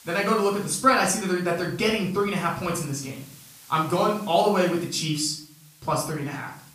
then I go to look at the spread. I see that they're, that they're getting three and a half points in this game. I'm going all the way with the Chiefs plus three and a half,